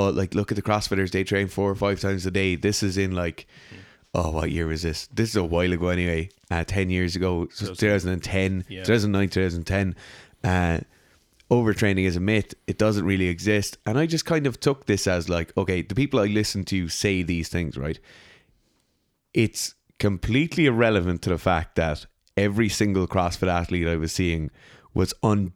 like, look at the CrossFitters, they train four or five times a day. This is in like mm-hmm. oh, what year is this? This is a while ago anyway, uh, ten years ago, so, 2010, yeah. two thousand and ten, two thousand and nine, two thousand ten. Uh overtraining is a myth. It doesn't really exist. And I just kind of took this as like, okay, the people I listen to say these things, right? It's completely irrelevant to the fact that every single CrossFit athlete I was seeing was